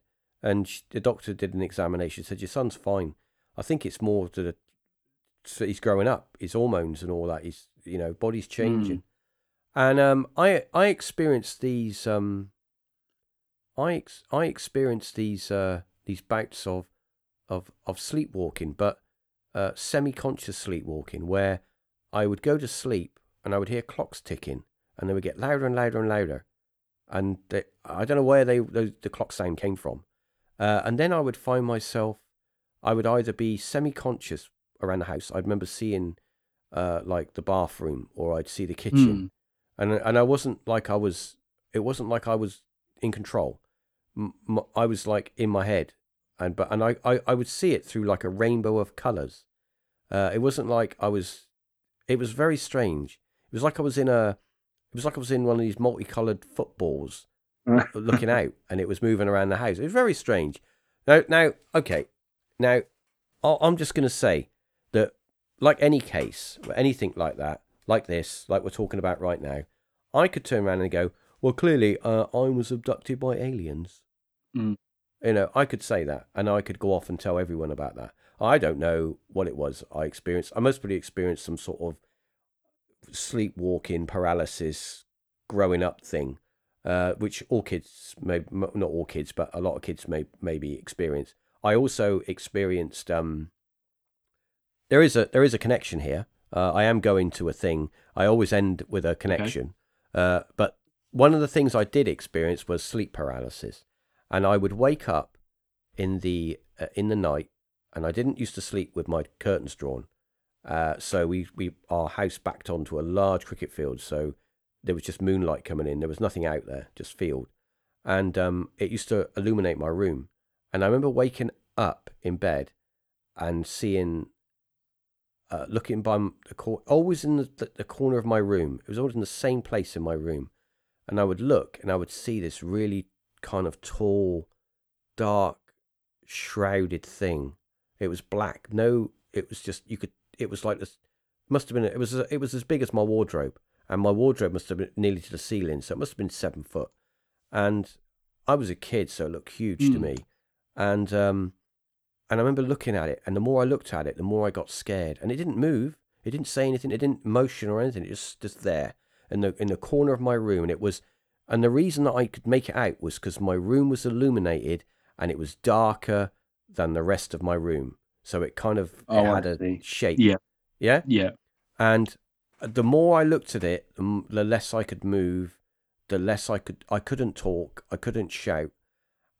and she, the doctor did an examination she said your son's fine i think it's more to the, so he's growing up his hormones and all that he's you know body's changing hmm. And um, I I experienced these um I ex, I experienced these uh, these bouts of of of sleepwalking, but uh, semi conscious sleepwalking, where I would go to sleep and I would hear clocks ticking and they would get louder and louder and louder, and they, I don't know where they the, the clock sound came from, uh, and then I would find myself I would either be semi conscious around the house. I'd remember seeing. Uh, like the bathroom, or I'd see the kitchen, hmm. and and I wasn't like I was. It wasn't like I was in control. M- m- I was like in my head, and but and I I, I would see it through like a rainbow of colors. Uh, it wasn't like I was. It was very strange. It was like I was in a. It was like I was in one of these multicolored footballs, looking out, and it was moving around the house. It was very strange. no now okay. Now I'll, I'm just gonna say like any case anything like that like this like we're talking about right now i could turn around and go well clearly uh, i was abducted by aliens mm. you know i could say that and i could go off and tell everyone about that i don't know what it was i experienced i must have experienced some sort of sleepwalking paralysis growing up thing uh, which all kids maybe not all kids but a lot of kids may maybe experience i also experienced um, there is a there is a connection here. Uh, I am going to a thing. I always end with a connection. Okay. Uh, but one of the things I did experience was sleep paralysis, and I would wake up in the uh, in the night, and I didn't used to sleep with my curtains drawn. Uh, so we we our house backed onto a large cricket field, so there was just moonlight coming in. There was nothing out there, just field, and um, it used to illuminate my room. And I remember waking up in bed, and seeing. Uh, looking by the cor- always in the, the, the corner of my room, it was always in the same place in my room, and I would look and I would see this really kind of tall, dark, shrouded thing. It was black. No, it was just you could. It was like this. Must have been. It was. It was as big as my wardrobe, and my wardrobe must have been nearly to the ceiling. So it must have been seven foot, and I was a kid, so it looked huge mm. to me, and. um and I remember looking at it, and the more I looked at it, the more I got scared. And it didn't move. It didn't say anything. It didn't motion or anything. It just, just there, in the in the corner of my room. And it was, and the reason that I could make it out was because my room was illuminated, and it was darker than the rest of my room. So it kind of oh, it had a shape. Yeah, yeah, yeah. And the more I looked at it, the less I could move. The less I could, I couldn't talk. I couldn't shout